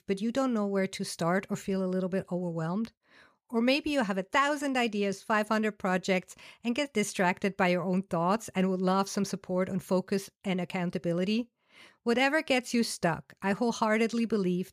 but you don't know where to start or feel a little bit overwhelmed? Or maybe you have a thousand ideas, 500 projects, and get distracted by your own thoughts and would love some support on focus and accountability? Whatever gets you stuck, I wholeheartedly believe